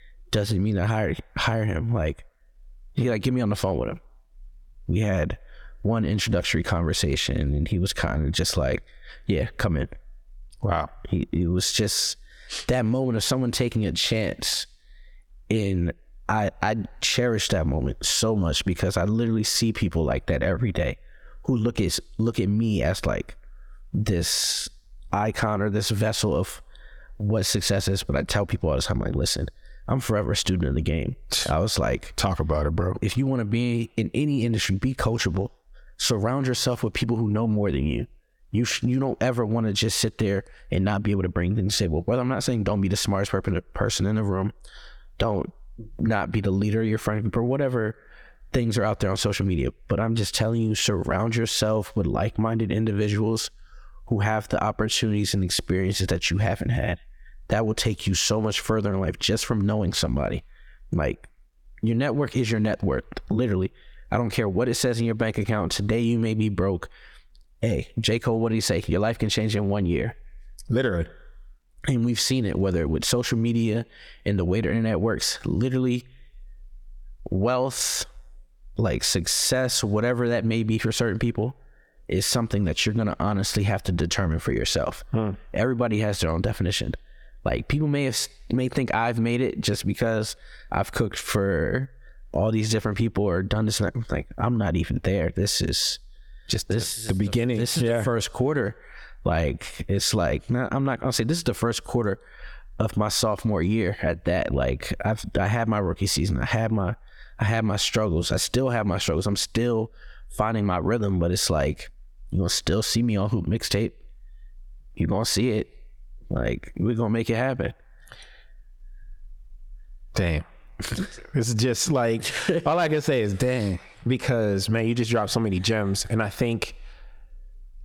doesn't mean I hire, hire him. Like, he like, get me on the phone with him. We had one introductory conversation and he was kind of just like, Yeah, come in. Wow. He, it was just that moment of someone taking a chance. And I I cherish that moment so much because I literally see people like that every day who look at look at me as like this icon or this vessel of what success is. But I tell people all the time, like, listen. I'm forever a student of the game. I was like, talk about it, bro. If you want to be in any industry, be coachable. Surround yourself with people who know more than you. You sh- you don't ever want to just sit there and not be able to bring things to the well, I'm not saying don't be the smartest person in the room. Don't not be the leader of your friend or whatever things are out there on social media. But I'm just telling you, surround yourself with like minded individuals who have the opportunities and experiences that you haven't had. That will take you so much further in life just from knowing somebody like your network is your network. Literally, I don't care what it says in your bank account today. You may be broke. Hey, J. Cole, what do you say? Your life can change in one year. Literally. And we've seen it, whether with social media and the way the internet works, literally. Wealth, like success, whatever that may be for certain people is something that you're going to honestly have to determine for yourself. Hmm. Everybody has their own definition like people may have, may think i've made it just because i've cooked for all these different people or done this and I'm like i'm not even there this is just the, this the beginning the, this yeah. is the first quarter like it's like nah, i'm not gonna say this is the first quarter of my sophomore year at that like i've i had my rookie season i had my i had my struggles i still have my struggles i'm still finding my rhythm but it's like you're gonna still see me on hoop mixtape you're gonna see it like we're gonna make it happen, damn, it's just like all I can say is, damn, because man, you just dropped so many gems, and I think